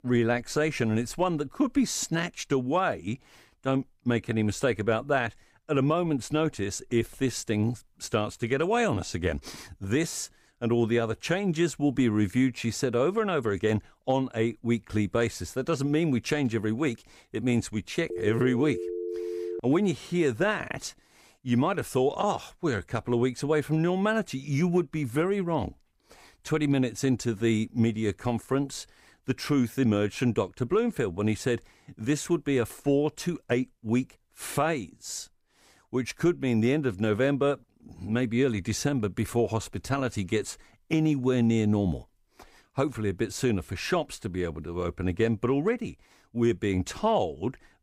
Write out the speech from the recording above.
relaxation and it's one that could be snatched away don't make any mistake about that at a moment's notice if this thing starts to get away on us again this and all the other changes will be reviewed, she said over and over again, on a weekly basis. That doesn't mean we change every week, it means we check every week. And when you hear that, you might have thought, oh, we're a couple of weeks away from normality. You would be very wrong. 20 minutes into the media conference, the truth emerged from Dr. Bloomfield when he said this would be a four to eight week phase, which could mean the end of November. Maybe early December before hospitality gets anywhere near normal. Hopefully, a bit sooner for shops to be able to open again. But already we're being told